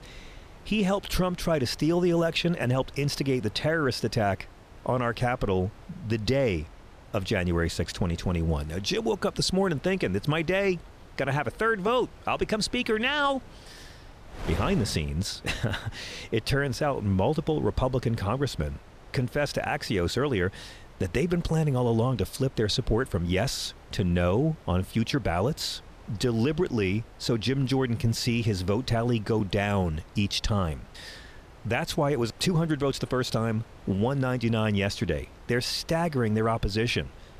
He helped Trump try to steal the election and helped instigate the terrorist attack on our Capitol the day of January 6, 2021. Now, Jim woke up this morning thinking, it's my day. Got to have a third vote. I'll become speaker now. Behind the scenes, it turns out multiple Republican congressmen confessed to Axios earlier that they've been planning all along to flip their support from yes to no on future ballots, deliberately so Jim Jordan can see his vote tally go down each time. That's why it was 200 votes the first time, 199 yesterday. They're staggering their opposition